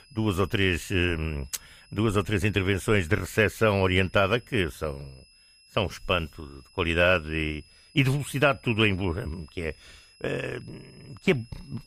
duas ou três duas ou três intervenções de recessão orientada que são são um espanto de qualidade e, e de velocidade tudo em que é que, é, que, é,